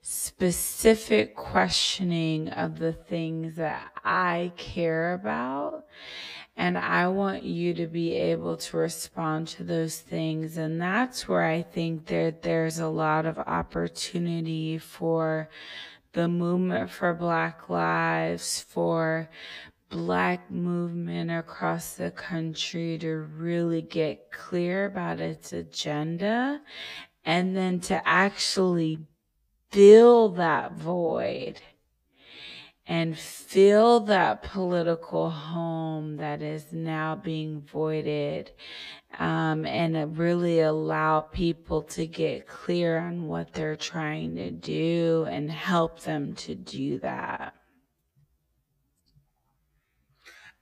specific questioning of the things that i care about and i want you to be able to respond to those things and that's where i think that there's a lot of opportunity for the movement for black lives for black movement across the country to really get clear about its agenda and then to actually fill that void and fill that political home that is now being voided um, and really allow people to get clear on what they're trying to do and help them to do that